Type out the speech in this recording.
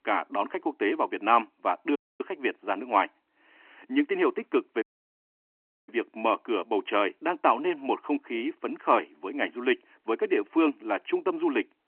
cả đón khách quốc tế vào Việt Nam và đưa khách Việt ra nước ngoài. Những tín hiệu tích cực về việc mở cửa bầu trời đang tạo nên một không khí phấn khởi với ngành du lịch, với các địa phương là trung tâm du lịch